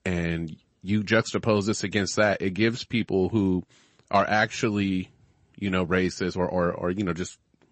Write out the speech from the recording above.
and you juxtapose this against that it gives people who are actually you know racist or or, or you know just